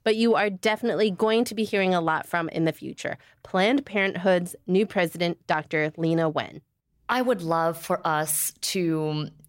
but you are definitely going to be hearing a lot from in the future. Planned Parenthood's new president, Dr. Lena Wen. I would love for us to